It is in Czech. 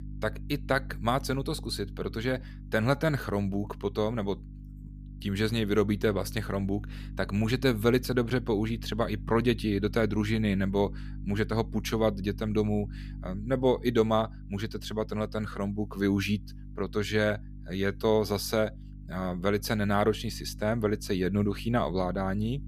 tak i tak má cenu to zkusit, protože tenhle ten Chromebook potom, nebo tím, že z něj vyrobíte vlastně Chromebook, tak můžete velice dobře použít třeba i pro děti do té družiny, nebo můžete ho půjčovat dětem domů, nebo i doma můžete třeba tenhle ten Chromebook využít, protože je to zase velice nenáročný systém, velice jednoduchý na ovládání,